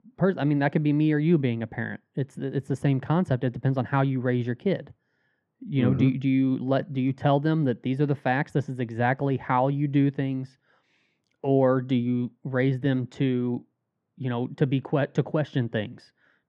person. I mean, that could be me or you being a parent. It's it's the same concept. It depends on how you raise your kid. You mm-hmm. know, do do you let do you tell them that these are the facts? This is exactly how you do things, or do you raise them to, you know, to be que- to question things?